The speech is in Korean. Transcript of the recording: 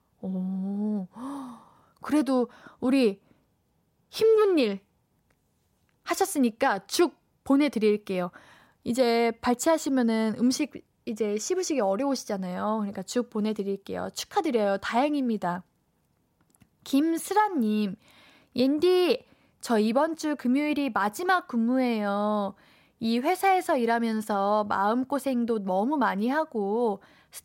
오 그래도 우리 힘든 일 하셨으니까 죽 보내드릴게요. 이제 발치하시면 음식 이제 씹으시기 어려우시잖아요. 그러니까 죽 보내드릴게요. 축하드려요. 다행입니다. 김슬아님, 엔디, 저 이번 주 금요일이 마지막 근무예요. 이 회사에서 일하면서 마음고생도 너무 많이 하고